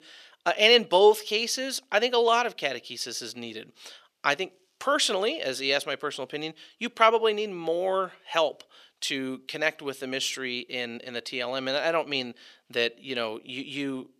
uh, and in both cases, I think a lot of catechesis is needed. I think personally, as he asked my personal opinion, you probably need more help to connect with the mystery in in the TLM, and I don't mean that, you know, you, you,